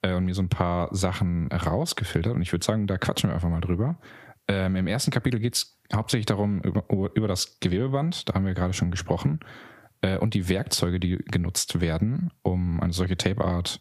äh, und mir so ein paar Sachen rausgefiltert. Und ich würde sagen, da quatschen wir einfach mal drüber. Ähm, Im ersten Kapitel geht es hauptsächlich darum, über, über das Gewebeband, da haben wir gerade schon gesprochen, äh, und die Werkzeuge, die genutzt werden, um eine solche Tape-Art